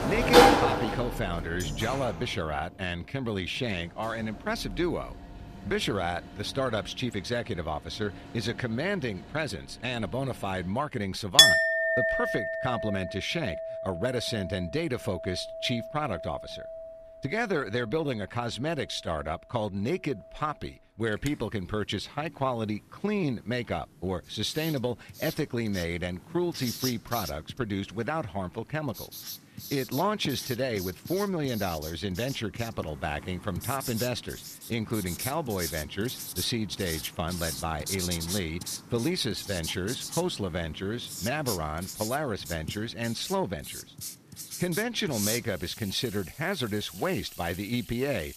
Naked Poppy co-founders Jala Bisharat and Kimberly Shank are an impressive duo. Bisharat, the startup's chief executive officer, is a commanding presence and a bona fide marketing savant. The perfect complement to Shank, a reticent and data focused chief product officer. Together, they're building a cosmetics startup called Naked Poppy, where people can purchase high quality, clean makeup or sustainable, ethically made, and cruelty free products produced without harmful chemicals. It launches today with $4 million in venture capital backing from top investors, including Cowboy Ventures, the seed stage fund led by Aileen Lee, Felicis Ventures, Kosla Ventures, Maveron, Polaris Ventures, and Slow Ventures. Conventional makeup is considered hazardous waste by the EPA.